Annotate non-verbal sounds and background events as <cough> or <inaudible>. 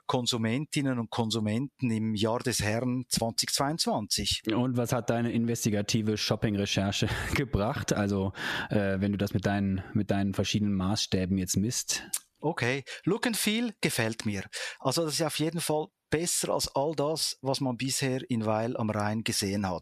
Konsumentinnen und Konsumenten im Jahr des Herrn 2022. Und was hat deine investigative Shopping-Recherche <laughs> gebracht? Also, äh, wenn du das mit deinen, mit deinen verschiedenen Maßstäben jetzt misst. Okay, look and feel gefällt mir. Also, das ist auf jeden Fall. Besser als all das, was man bisher in Weil am Rhein gesehen